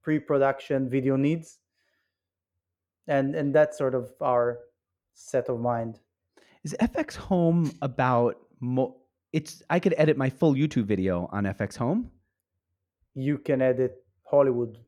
pre-production video needs. And and that's sort of our set of mind. Is FX Home about? Mo- it's I could edit my full YouTube video on FX Home. You can edit Hollywood